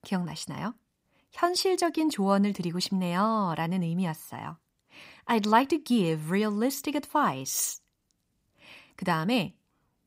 기억나시나요? 현실적인 조언을 드리고 싶네요 라는 의미였어요. I'd like to give realistic advice. 그 다음에